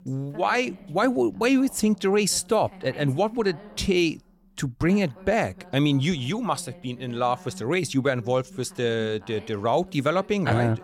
why why would why do you think the race stopped and what would it take? To bring it back, I mean, you you must have been in love with the race. You were involved with the the, the route developing uh, and,